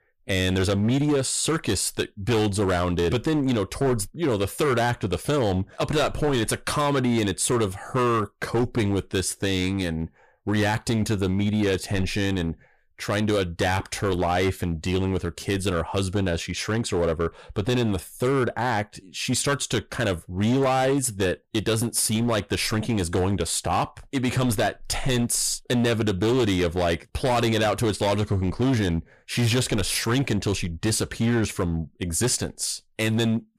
and there's a media circus that builds around it. But then, you know, towards, you know, the third act of the film, up to that point it's a comedy and it's sort of her coping with this thing and reacting to the media attention and trying to adapt her life and dealing with her kids and her husband as she shrinks or whatever. But then in the third act, she starts to kind of realize that it doesn't seem like the shrinking is going to stop. It becomes that tense inevitability of like plotting it out to its logical conclusion. She's just going to shrink until she disappears from existence. And then.